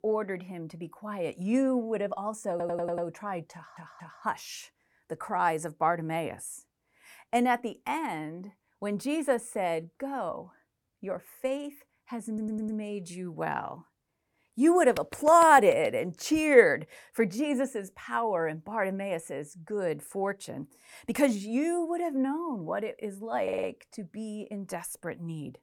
ordered him to be quiet, you would have also tried to hush the cries of Bartimaeus. And at the end, when Jesus said, Go, your faith has made you well. You would have applauded and cheered for Jesus's power and Bartimaeus's good fortune because you would have known what it is like to be in desperate need.